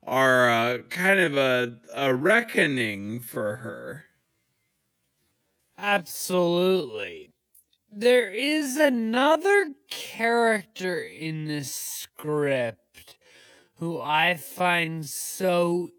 are uh, kind of a, a reckoning for her absolutely there is another character in the script who i find so